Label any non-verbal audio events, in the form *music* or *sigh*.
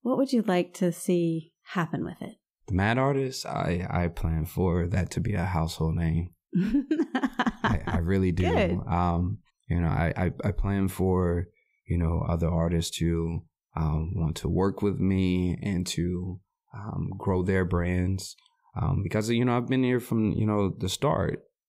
what would you like to see happen with it the mad artist i, I plan for that to be a household name *laughs* I, I really do um, you know I, I, I plan for you know other artists who um, want to work with me and to um, grow their brands um, because you know i've been here from you know the start